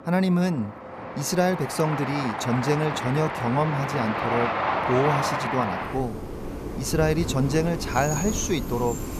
하나님은 이스라엘 백성들이 전쟁을 전혀 경험하지 않도록 보호하시지도 않았고, 이스라엘이 전쟁을 잘할수 있도록